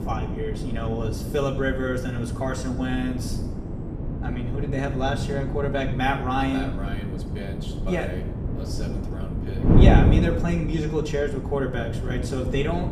five years. You know, it was Phillip Rivers, then it was Carson Wentz. I mean, who did they have last year at quarterback? Matt Ryan. Matt Ryan was benched by. Yeah. A seventh round pick. Yeah. I mean, they're playing musical chairs with quarterbacks, right? So if they don't